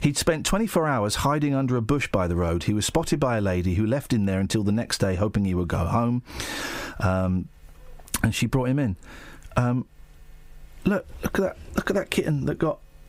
he'd spent twenty four hours hiding under a bush by the road. He was spotted by a lady who left in there until the next day, hoping he would go home. Um. And she brought him in. Um, look, look at that, look at that kitten that got